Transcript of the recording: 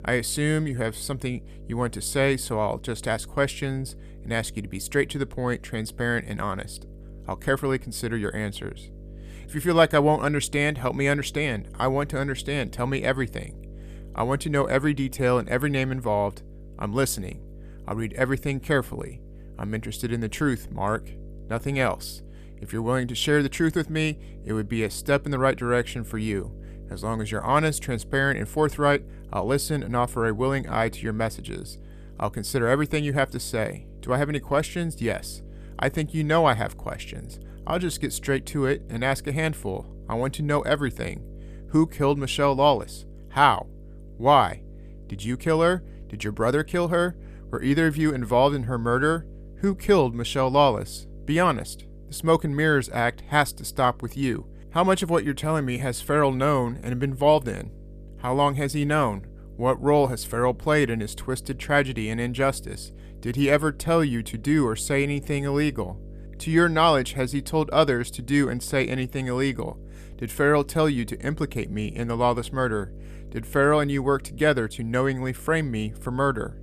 I assume you have something you want to say, so I'll just ask questions and ask you to be straight to the point, transparent, and honest. I'll carefully consider your answers. If you feel like I won't understand, help me understand. I want to understand. Tell me everything. I want to know every detail and every name involved. I'm listening. I'll read everything carefully. I'm interested in the truth, Mark. Nothing else. If you're willing to share the truth with me, it would be a step in the right direction for you. As long as you're honest, transparent, and forthright, I'll listen and offer a willing eye to your messages. I'll consider everything you have to say. Do I have any questions? Yes. I think you know I have questions. I'll just get straight to it and ask a handful. I want to know everything. Who killed Michelle Lawless? How? Why? Did you kill her? Did your brother kill her? Were either of you involved in her murder? Who killed Michelle Lawless? Be honest. The Smoke and Mirrors Act has to stop with you. How much of what you're telling me has Farrell known and been involved in? How long has he known? What role has Farrell played in his twisted tragedy and injustice? Did he ever tell you to do or say anything illegal? To your knowledge, has he told others to do and say anything illegal? Did Farrell tell you to implicate me in the lawless murder? Did Farrell and you work together to knowingly frame me for murder?